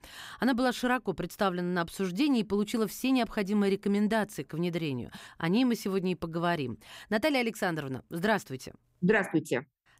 Она была широко представлена на обсуждении и получила все необходимые рекомендации к внедрению. О ней мы сегодня и поговорим. Наталья Александровна, здравствуйте. Здравствуйте.